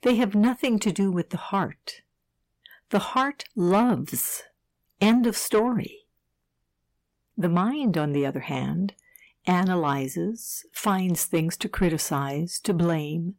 They have nothing to do with the heart. The heart loves. End of story. The mind, on the other hand, Analyzes, finds things to criticize, to blame,